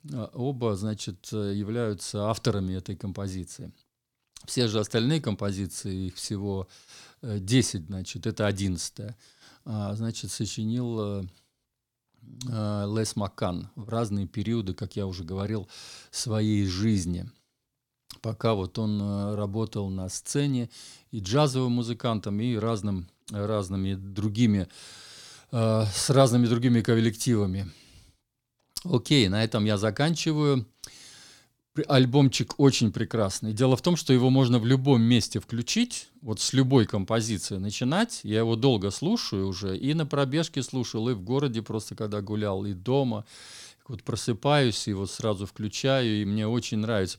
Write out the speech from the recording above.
оба, значит, являются авторами этой композиции. Все же остальные композиции, их всего 10, значит, это 11. Значит, сочинил... Лес Макан в разные периоды, как я уже говорил, своей жизни. Пока вот он работал на сцене и джазовым музыкантом, и разным, разными другими, с разными другими коллективами. Окей, на этом я заканчиваю. Альбомчик очень прекрасный. Дело в том, что его можно в любом месте включить, вот с любой композиции начинать. Я его долго слушаю уже и на пробежке слушал, и в городе просто, когда гулял, и дома. Вот просыпаюсь, и вот сразу включаю, и мне очень